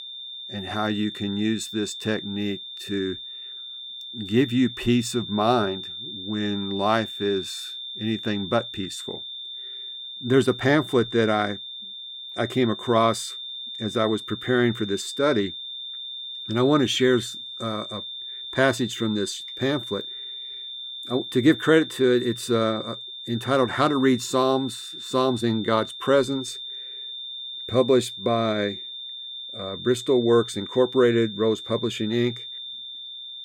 and how you can use this technique to give you peace of mind when life is anything but peaceful. There's a pamphlet that I I came across as I was preparing for this study, and I want to share a, a passage from this pamphlet. I, to give credit to it, it's a, a Entitled How to Read Psalms, Psalms in God's Presence, published by uh, Bristol Works, Incorporated, Rose Publishing, Inc.